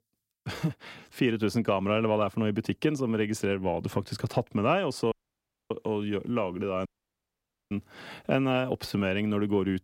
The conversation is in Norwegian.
4000 kameraer eller hva det er for noe i butikken som registrerer hva du faktisk har tatt med deg, og så og lager de da en en oppsummering når du går